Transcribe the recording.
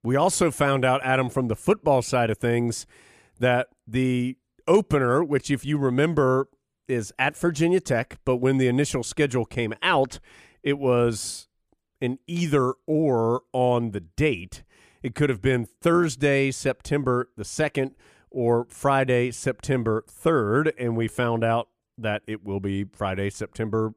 We also found out, Adam, from the football side of things, that the opener, which, if you remember, is at Virginia Tech, but when the initial schedule came out, it was an either or on the date. It could have been Thursday, September the 2nd, or Friday, September 3rd. And we found out that it will be Friday, September